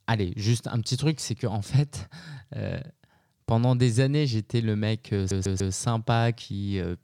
allez juste un petit truc c'est que en fait euh, pendant des années, j'étais le mec euh, sympa qui euh,